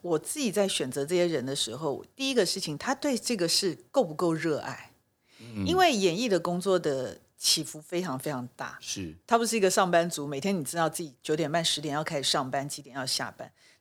我自己在选择这些人的时候，第一个事情，他对这个事够不够热爱、嗯？因为演艺的工作的起伏非常非常大，是他不是一个上班族，每天你知道自己九点半、十点要开始上班，几点要下班。